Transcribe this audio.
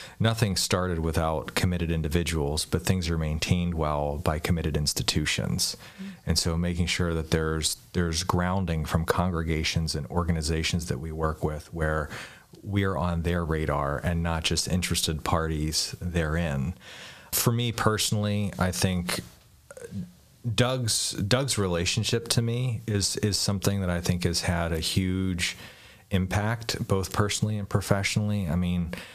Nothing started without committed individuals, but things are maintained well by committed institutions. And so, making sure that there's, there's grounding from congregations and organizations that we work with where we're on their radar and not just interested parties therein. For me personally, I think Doug's, Doug's relationship to me is, is something that I think has had a huge impact, both personally and professionally. I mean,